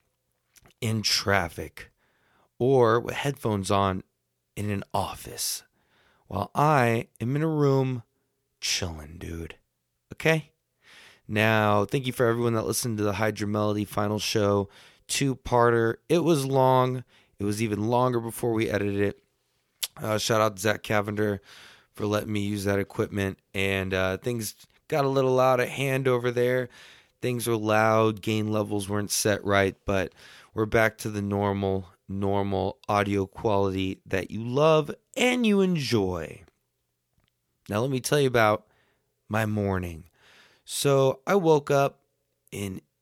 in traffic, or with headphones on in an office, while I am in a room chilling, dude. Okay? Now, thank you for everyone that listened to the Hydra Melody final show two parter it was long it was even longer before we edited it uh, shout out to zach cavender for letting me use that equipment and uh, things got a little out of hand over there things were loud gain levels weren't set right but we're back to the normal normal audio quality that you love and you enjoy now let me tell you about my morning so i woke up in